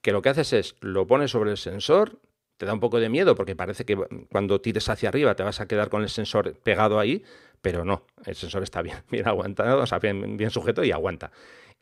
que lo que haces es lo pones sobre el sensor, te da un poco de miedo porque parece que cuando tires hacia arriba te vas a quedar con el sensor pegado ahí, pero no, el sensor está bien, bien aguantado, o sea, bien, bien sujeto y aguanta.